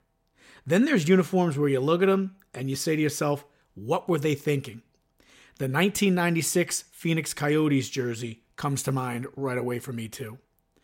Then there's uniforms where you look at them and you say to yourself, what were they thinking? The 1996 Phoenix Coyotes jersey comes to mind right away for me, too.